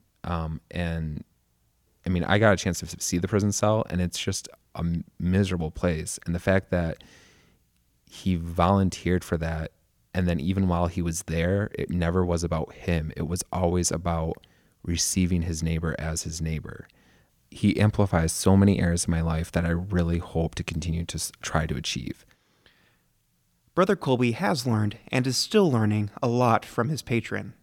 Um, and i mean, i got a chance to see the prison cell and it's just a miserable place. and the fact that, he volunteered for that, and then even while he was there, it never was about him, it was always about receiving his neighbor as his neighbor. He amplifies so many areas in my life that I really hope to continue to try to achieve. Brother Colby has learned and is still learning a lot from his patron.